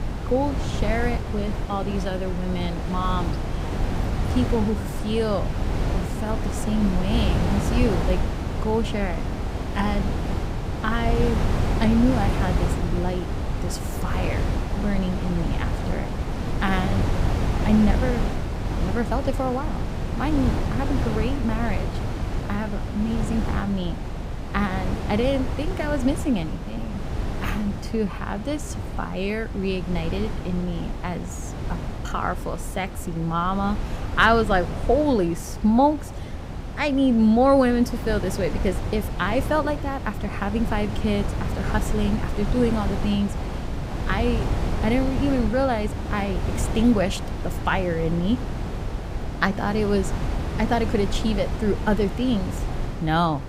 Go share it with all these other women, moms, people who feel or felt the same way as you. Like, go share it. And I I knew I had this light, this fire burning in me after it. And I never, I never felt it for a while mind you i have a great marriage i have an amazing family and i didn't think i was missing anything and to have this fire reignited in me as a powerful sexy mama i was like holy smokes i need more women to feel this way because if i felt like that after having five kids after hustling after doing all the things i, I didn't re- even realize i extinguished the fire in me I thought it was I thought it could achieve it through other things. No.